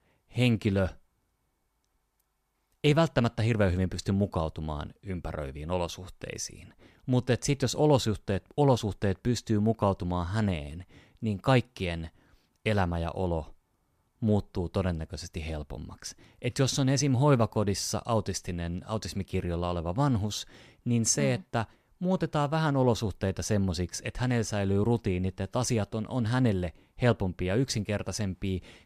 henkilö ei välttämättä hirveän hyvin pysty mukautumaan ympäröiviin olosuhteisiin. Mutta sitten jos olosuhteet, olosuhteet pystyy mukautumaan häneen, niin kaikkien elämä ja olo muuttuu todennäköisesti helpommaksi. Et jos on esim. hoivakodissa autistinen, autismikirjolla oleva vanhus, niin se, mm. että muutetaan vähän olosuhteita semmosiksi, että hänellä säilyy rutiinit, että asiat on, on hänelle helpompia ja yksinkertaisempia,